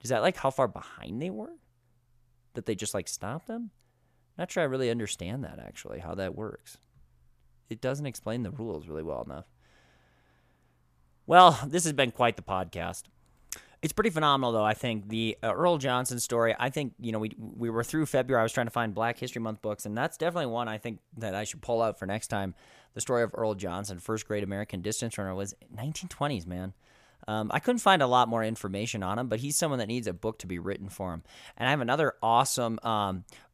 Is that like how far behind they were that they just like stopped them? Not sure I really understand that actually, how that works. It doesn't explain the rules really well enough. Well, this has been quite the podcast. It's pretty phenomenal though, I think the Earl Johnson story. I think, you know, we we were through February I was trying to find Black History Month books and that's definitely one I think that I should pull out for next time. The story of Earl Johnson, first great American distance runner was 1920s, man. Um, I couldn't find a lot more information on him, but he's someone that needs a book to be written for him. And I have another awesome um,